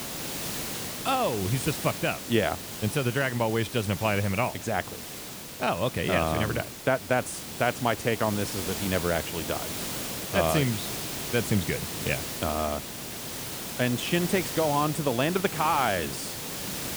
Oh, he's just fucked up. Yeah, and so the Dragon Ball wish doesn't apply to him at all. Exactly. Oh, okay. Yeah, um, so he never died. That—that's—that's that's my take on this: is that he never actually died. That uh, seems—that seems good. Yeah. Uh, and Shin takes Gohan to the land of the Kai's,